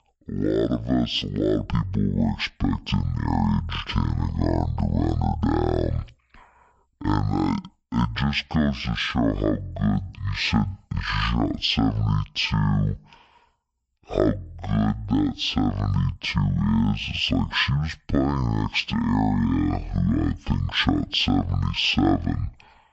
a lot of us, a lot of people were expecting Aria Jutanagarn to run her down. And it just goes to show how good you said she shot 72. How good that 72 is. It's like she was playing next to area who I think shot 77.